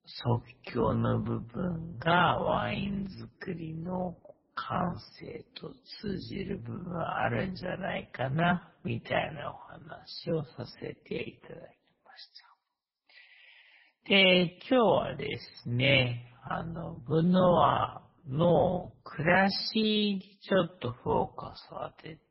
即興の部分がワイン作りの感性と通じる部分あるんじゃないかな、みたいなお話をさせていただきました。で、今日はですね、あの、ブノアの暮らしにちょっとフォーカスを当て